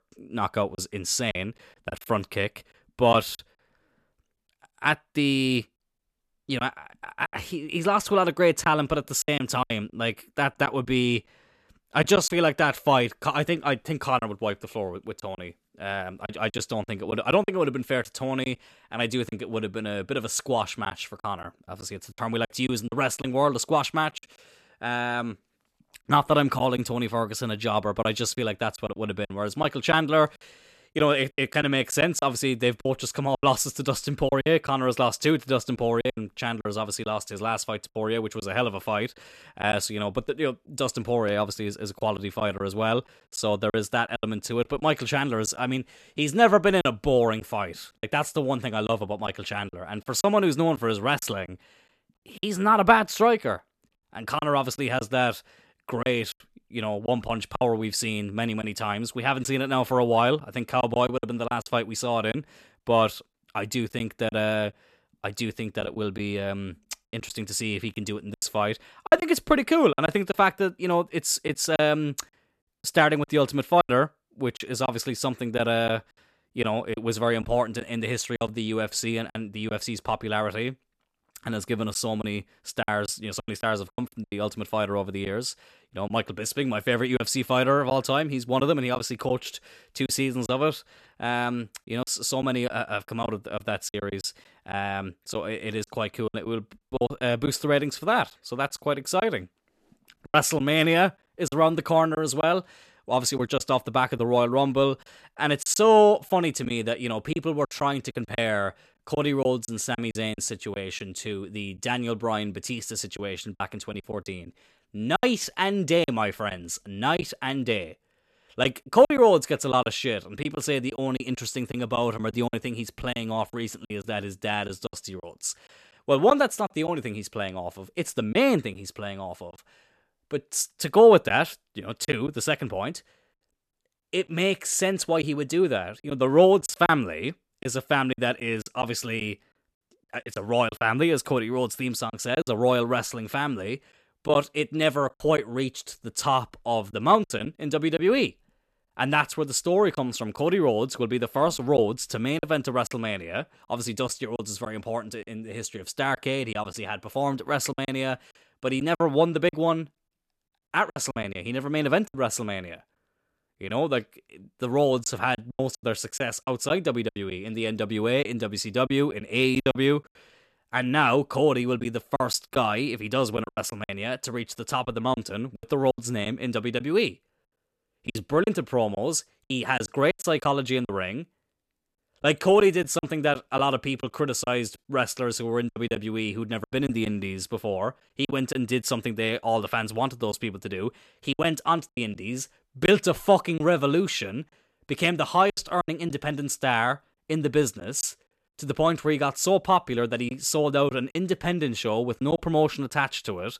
knockout was insane—that front kick. But at the, you know, I, I, he he's lost to a lot of great talent. But at the same time, like that, that would be i just feel like that fight i think, I think connor would wipe the floor with, with tony um, I, I just don't think it would i don't think it would have been fair to tony and i do think it would have been a bit of a squash match for connor obviously it's a term we like to use in the wrestling world a squash match um, not that i'm calling tony ferguson a jobber but i just feel like that's what it would have been whereas michael chandler you know, it, it kind of makes sense. Obviously, they've both just come off losses to Dustin Poirier. Connor has lost two to Dustin Poirier, and Chandler has obviously lost his last fight to Poirier, which was a hell of a fight. Uh, so you know, but the, you know, Dustin Poirier obviously is, is a quality fighter as well. So there is that element to it. But Michael Chandler is—I mean, he's never been in a boring fight. Like that's the one thing I love about Michael Chandler. And for someone who's known for his wrestling, he's not a bad striker. And Connor obviously has that great. You know, one punch power we've seen many, many times. We haven't seen it now for a while. I think Cowboy would have been the last fight we saw it in, but I do think that uh, I do think that it will be um, interesting to see if he can do it in this fight. I think it's pretty cool, and I think the fact that you know it's it's um, starting with the Ultimate Fighter, which is obviously something that uh, you know it was very important in, in the history of the UFC and, and the UFC's popularity, and has given us so many stars. You know, so many stars have come from the Ultimate Fighter over the years. Know, Michael Bisping, my favorite UFC fighter of all time. He's one of them, and he obviously coached two seasons of it. Um, you know, so many have come out of that series, um, so it is quite cool, and it will boost the ratings for that. So that's quite exciting. WrestleMania is around the corner as well. Obviously, we're just off the back of the Royal Rumble, and it's so funny to me that you know people were trying to compare Cody Rhodes and Sami Zayn's situation to the Daniel Bryan Batista situation back in 2014. Night and day, my friends. Night and day. Like Cody Rhodes gets a lot of shit, and people say the only interesting thing about him or the only thing he's playing off recently is that his dad is Dusty Rhodes. Well, one, that's not the only thing he's playing off of. It's the main thing he's playing off of. But to go with that, you know, two, the second point, it makes sense why he would do that. You know, the Rhodes family is a family that is obviously it's a royal family, as Cody Rhodes theme song says, a royal wrestling family. But it never quite reached the top of the mountain in WWE. And that's where the story comes from. Cody Rhodes will be the first Rhodes to main event at WrestleMania. Obviously, Dusty Rhodes is very important in the history of Starcade. He obviously had performed at WrestleMania, but he never won the big one at WrestleMania. He never main evented WrestleMania. You know, like the Rhodes have had most of their success outside WWE in the NWA, in WCW, in AEW. And now Cody will be the first guy, if he does win at WrestleMania, to reach the top of the mountain with the Rhodes name in WWE. He's brilliant at promos. He has great psychology in the ring. Like, Cody did something that a lot of people criticized wrestlers who were in WWE who'd never been in the Indies before. He went and did something they, all the fans wanted those people to do. He went onto the Indies, built a fucking revolution, became the highest earning independent star in the business to the point where he got so popular that he sold out an independent show with no promotion attached to it